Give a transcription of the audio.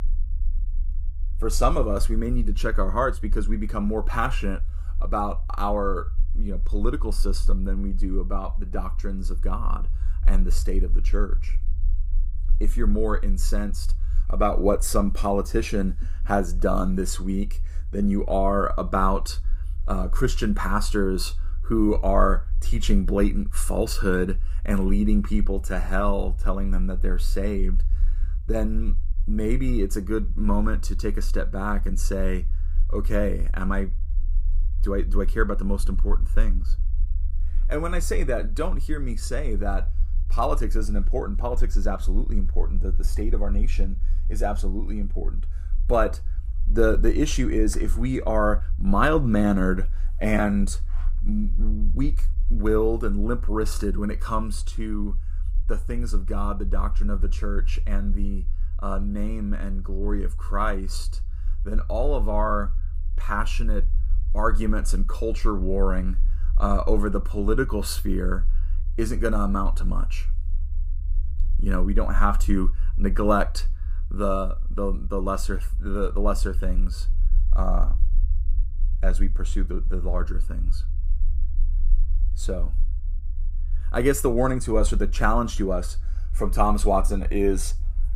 For some of us, we may need to check our hearts because we become more passionate about our you know, political system than we do about the doctrines of God and the state of the church. If you're more incensed about what some politician has done this week than you are about uh, Christian pastors, who are teaching blatant falsehood and leading people to hell telling them that they're saved then maybe it's a good moment to take a step back and say okay am i do i do i care about the most important things and when i say that don't hear me say that politics isn't important politics is absolutely important that the state of our nation is absolutely important but the the issue is if we are mild mannered and Weak-willed and limp-wristed when it comes to the things of God, the doctrine of the church, and the uh, name and glory of Christ, then all of our passionate arguments and culture warring uh, over the political sphere isn't going to amount to much. You know, we don't have to neglect the the, the lesser the, the lesser things uh, as we pursue the, the larger things. So, I guess the warning to us or the challenge to us from Thomas Watson is